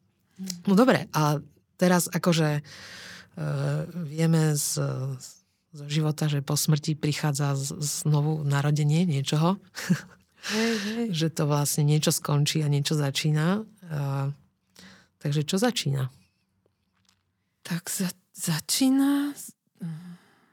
No, dobre. A teraz akože vieme z zo života, že po smrti prichádza znovu narodenie niečoho. hey, hey. Že to vlastne niečo skončí a niečo začína. A, takže čo začína? Tak za, začína...